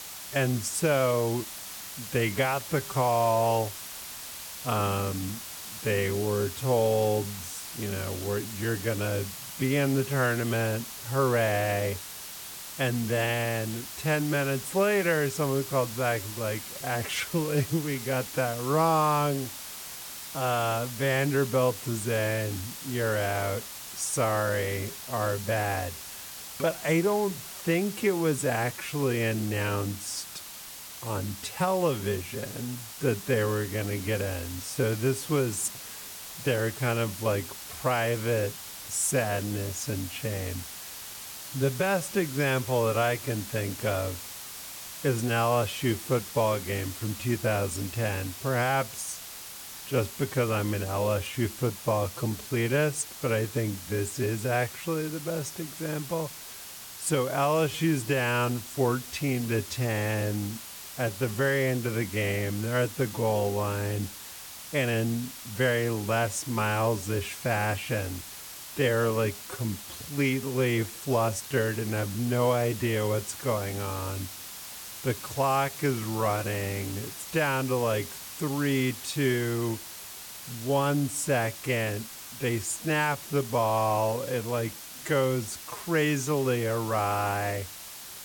and so they got the call um they were told you know we're, you're gonna be in the tournament hooray and then 10 minutes later someone called back and was like actually we got that wrong uh vanderbilt is in you're out sorry our bad but i don't think it was actually announced on television that they were going to get in so this was their kind of like private sadness and shame the best example that I can think of is an LSU football game from 2010. Perhaps just because I'm an LSU football completist, but I think this is actually the best example. So LSU's down 14 to 10 at the very end of the game. They're at the goal line and in very less miles ish fashion. They're like completely flustered and have no idea what's going on. The clock is running, it's down to like three, two, one second. They snap the ball, it like goes crazily awry.